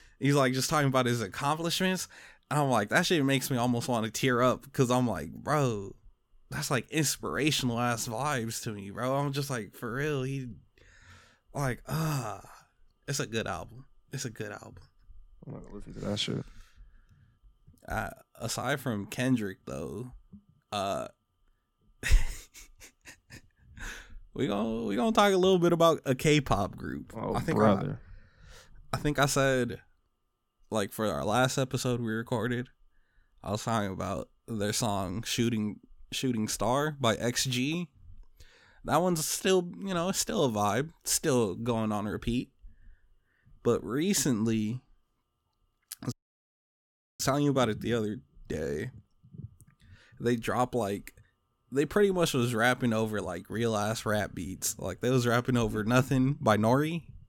He's like just talking about his accomplishments, and I'm like, that shit makes me almost want to tear up because I'm like, bro, that's like inspirational ass vibes to me, bro. I'm just like, for real, he, like, ah, uh, it's a good album. It's a good album. I'm not gonna listen to that shit. Uh, aside from Kendrick, though, uh, we gonna we gonna talk a little bit about a K-pop group. Oh, I think brother. I, I think I said like for our last episode we recorded. I was talking about their song "Shooting Shooting Star" by XG. That one's still you know still a vibe, still going on repeat. But recently, I was telling you about it the other. Day, they dropped like they pretty much was rapping over like real ass rap beats, like they was rapping over nothing by Nori